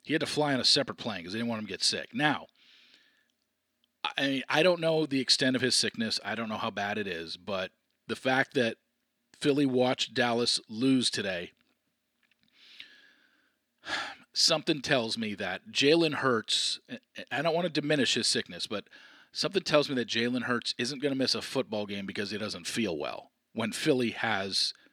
He had to fly on a separate plane because they didn't want him to get sick. Now, I, I don't know the extent of his sickness. I don't know how bad it is. But the fact that Philly watched Dallas lose today, something tells me that Jalen Hurts, I don't want to diminish his sickness, but something tells me that Jalen Hurts isn't going to miss a football game because he doesn't feel well when Philly has